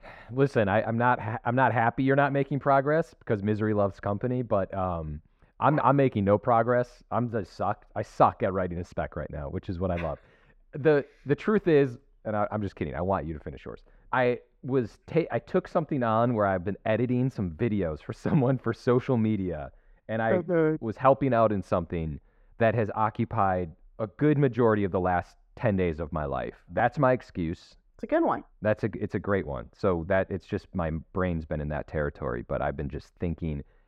Listen, I, I'm not. Ha- I'm not happy. You're not making progress because misery loves company. But um, I'm. I'm making no progress. I'm just sucked. I suck at writing a spec right now, which is what I love. the The truth is, and I, I'm just kidding. I want you to finish yours. I was. Ta- I took something on where I've been editing some videos for someone for social media, and I was helping out in something that has occupied a good majority of the last 10 days of my life. That's my excuse. It's a good one. That's a it's a great one. So that it's just my brain's been in that territory, but I've been just thinking